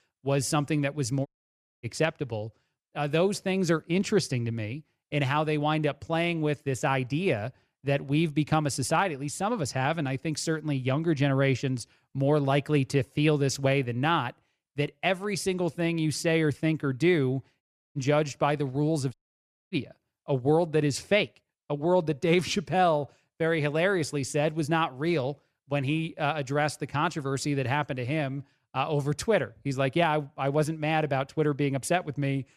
was something that was more acceptable. Uh, those things are interesting to me in how they wind up playing with this idea that we've become a society, at least some of us have, and I think certainly younger generations more likely to feel this way than not that every single thing you say or think or do been judged by the rules of media, a world that is fake, a world that Dave Chappelle very hilariously said was not real. When he uh, addressed the controversy that happened to him uh, over Twitter, he's like, Yeah, I, I wasn't mad about Twitter being upset with me